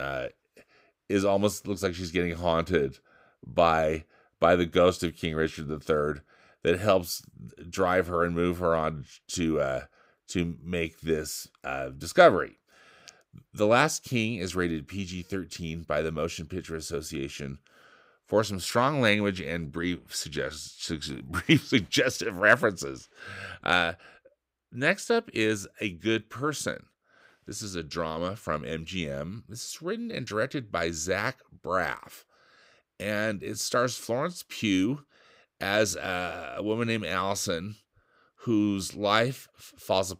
uh, is almost looks like she's getting haunted by, by the ghost of King Richard III. That helps drive her and move her on to uh, to make this uh, discovery. The Last King is rated PG-13 by the Motion Picture Association for some strong language and brief, suggest- su- brief suggestive references. Uh, next up is A Good Person. This is a drama from MGM. This is written and directed by Zach Braff, and it stars Florence Pugh as a woman named Allison whose life f- falls